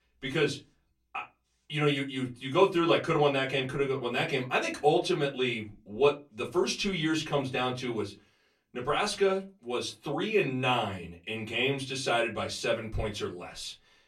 because I, you know you you you go through like could have won that game could have won that game i think ultimately what the first two years comes down to was Nebraska was 3 and 9 in games decided by 7 points or less. Mm-hmm.